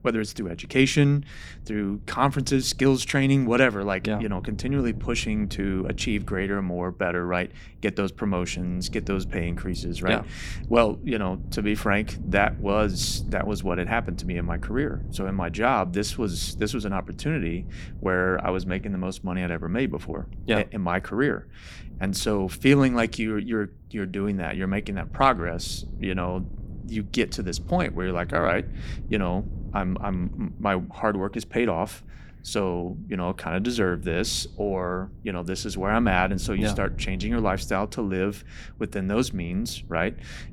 whether it's through education through conferences skills training whatever like yeah. you know continually pushing to achieve greater more better right get those promotions get those pay increases right yeah. well you know to be frank that was that was what had happened to me in my career so in my job this was this was an opportunity where i was making the most money i'd ever made before yeah. a, in my career and so feeling like you, you're you're you're doing that you're making that progress you know you get to this point where you're like all right you know i'm i'm my hard work is paid off so you know kind of deserve this or you know this is where i'm at and so you yeah. start changing your lifestyle to live within those means right